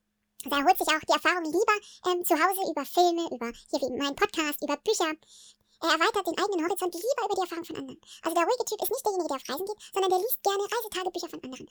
er holt sich auch die Erfahrungen lieber ähm, zu Hause über Filme, über hier wie mein Podcast, über Bücher. Er erweitert den eigenen Horizont lieber über die Erfahrung von anderen. Also der ruhige Typ ist nicht derjenige, der auf Reisen geht, sondern der liest gerne Reisetagebücher von anderen.